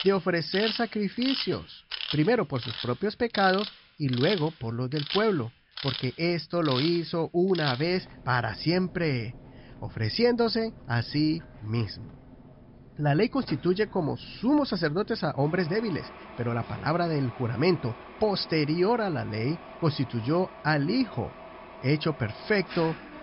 de ofrecer sacrificios, primero por sus propios pecados y luego por los del pueblo, porque esto lo hizo una vez para siempre, ofreciéndose a sí mismo. La ley constituye como sumos sacerdotes a hombres débiles, pero la palabra del juramento, posterior a la ley, constituyó al Hijo, hecho perfecto